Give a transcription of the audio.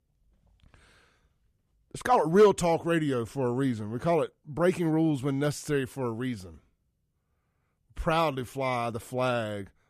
Let's call it real talk radio for a reason. We call it breaking rules when necessary for a reason. Proudly fly the flag